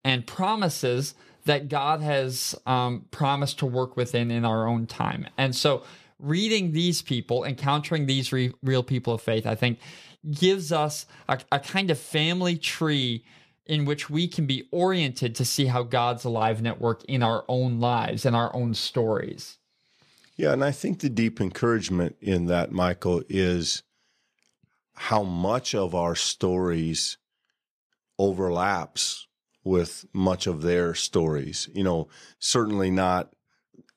and promises that God has um, promised to work within in our own time. And so, reading these people, encountering these re- real people of faith, I think gives us a, a kind of family tree in which we can be oriented to see how God's alive network in our own lives and our own stories. Yeah, and I think the deep encouragement in that, Michael, is. How much of our stories overlaps with much of their stories, you know, certainly not